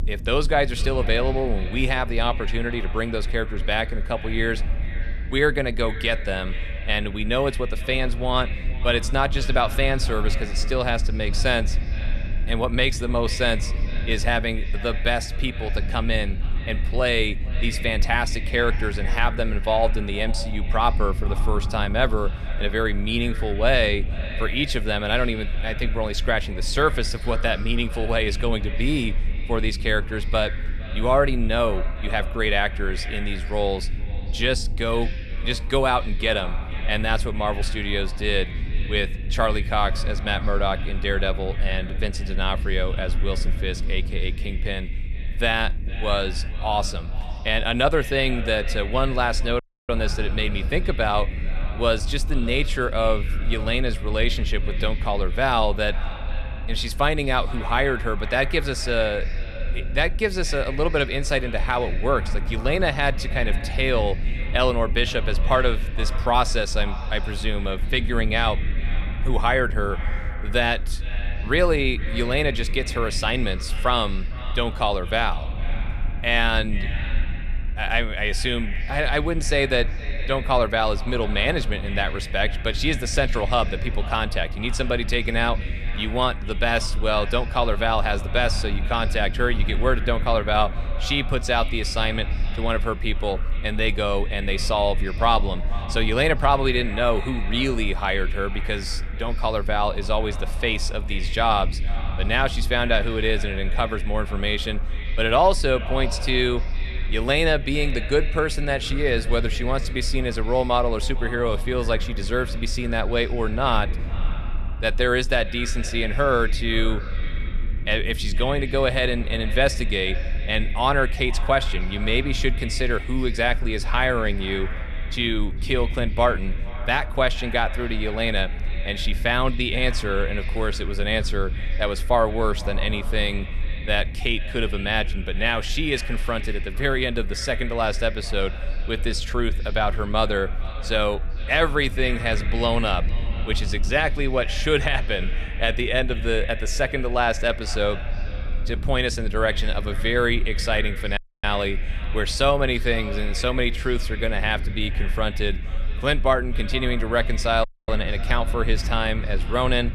if those guys are still available, when we have the opportunity to bring those characters back in a couple years, we're going to go get them. And we know it's what the fans want but it's not just about fan service cuz it still has to make sense and what makes the most sense is having the best people to come in and play these fantastic characters and have them involved in the MCU proper for the first time ever in a very meaningful way for each of them and i don't even i think we're only scratching the surface of what that meaningful way is going to be for these characters but you already know you have great actors in these roles just go just go out and get them and that's what marvel studios did with Charlie Cox as Matt Murdock in Daredevil and Vincent D'Onofrio as Wilson Fisk aka Kingpin that was awesome. And another thing that uh, one last note on this that it made me think about was just the nature of Yelena's relationship with Don't Call Her Val that and you know, she's finding out who hired her but that gives us a it, that gives us a, a little bit of insight into how it works. Like Yelena had to kind of tail Eleanor Bishop as part of this process I'm, I presume of figuring out who hired her? That really, Elena just gets her assignments from Don't Call Her Val, and I, I assume I, I wouldn't say that Don't Call Her Val is middle management in that respect, but she is the central hub that people contact. You need somebody taken out. You want the best. Well, Don't Call Her Val has the best. So you contact her, you get word Don't Call Her Val. She puts out the assignment to one of her people and they go and they solve your problem. So Yelena probably didn't know who really hired her because Don't Call Her Val is always the face of these jobs. But now she's found out who it is and it uncovers more information. But it also points to Yelena being the good person that she is, whether she wants to be seen as a role model or superhero, it feels like she deserves to be seen that way or not. That there is that decency in her to, if she's going to go ahead and, and investigate and honor Kate's question, you maybe should consider who exactly is hiring you to kill Clint Barton. That question got through to Yelena and she found the answer. And of course, it was an answer that was far worse than anything that Kate could have imagined. But now she is confronted at the very end of the second to last episode with this truth about her mother. So everything has blown up. Which is exactly what should happen at the end of the at the second to last episode to point us in the direction of a very exciting finale where so many things and so many truths are gonna have to be confronted. Clint Barton continuing to reconcile and and account for his time as Ronan.